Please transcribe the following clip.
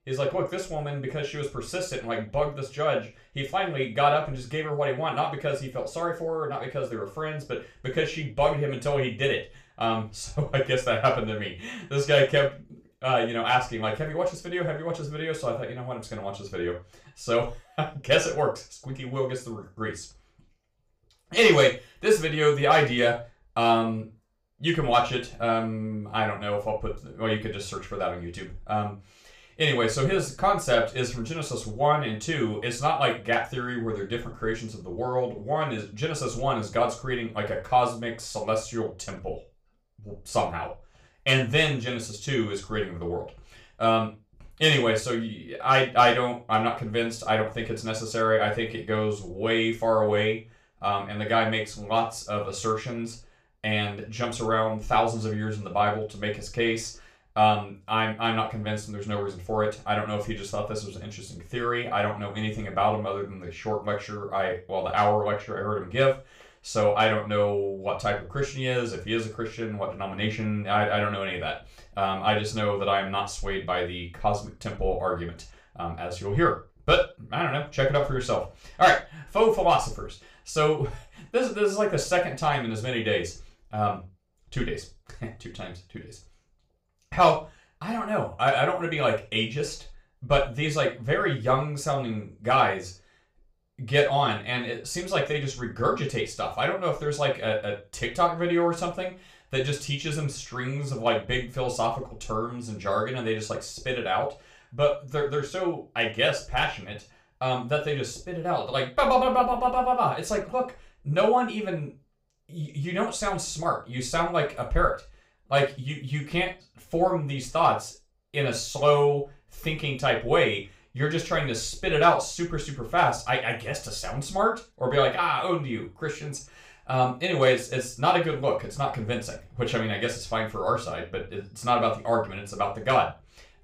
he's like look this woman because she was persistent and like bugged this judge he finally got up and just gave her what he wanted, not because he felt sorry for her not because they were friends but because she bugged him until he did it Um, so i guess that happened to me this guy kept uh you know asking like have you watched this video have you watched this video so i thought you know what i'm just gonna watch this video so i guess it works squeaky wheel gets the re- grease anyway this video the idea um, you can watch it. Um, I don't know if I'll put. Well, you could just search for that on YouTube. Um, anyway, so his concept is from Genesis one and two. It's not like gap theory where there are different creations of the world. One is Genesis one is God's creating like a cosmic celestial temple somehow, and then Genesis two is creating of the world. Um, anyway, so I, I don't I'm not convinced. I don't think it's necessary. I think it goes way far away. Um, and the guy makes lots of assertions. And jumps around thousands of years in the Bible to make his case. Um, I'm, I'm not convinced, and there's no reason for it. I don't know if he just thought this was an interesting theory. I don't know anything about him other than the short lecture I, well, the hour lecture I heard him give. So I don't know what type of Christian he is, if he is a Christian, what denomination. I, I don't know any of that. Um, I just know that I am not swayed by the cosmic temple argument, um, as you'll hear. But I don't know. Check it out for yourself. All right, faux philosophers. So this, this is like the second time in as many days. Um, two days. two times, two days. How I don't know. I, I don't wanna be like ageist, but these like very young sounding guys get on and it seems like they just regurgitate stuff. I don't know if there's like a, a TikTok video or something that just teaches them strings of like big philosophical terms and jargon and they just like spit it out. But they're they're so, I guess, passionate, um, that they just spit it out, they're like ba ba ba ba ba ba ba ba. It's like, look, no one even you don't sound smart. You sound like a parrot, like you you can't form these thoughts in a slow thinking type way. You're just trying to spit it out super super fast. I I guess to sound smart or be like ah owned you Christians. Um anyway, it's, it's not a good look. It's not convincing. Which I mean I guess is fine for our side, but it's not about the argument. It's about the God.